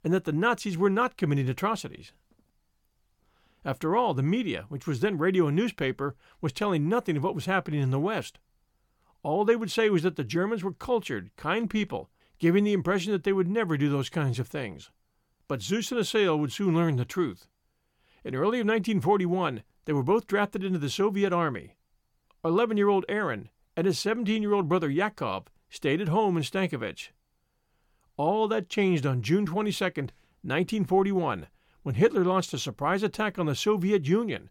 and that the Nazis were not committing atrocities. After all, the media, which was then radio and newspaper, was telling nothing of what was happening in the West. All they would say was that the Germans were cultured, kind people, giving the impression that they would never do those kinds of things. But Zeus and Assail would soon learn the truth. In early 1941, they were both drafted into the Soviet Army. Eleven-year-old Aaron and his 17-year-old brother Yakov stayed at home in Stankovich. All that changed on June 22, 1941, when Hitler launched a surprise attack on the Soviet Union,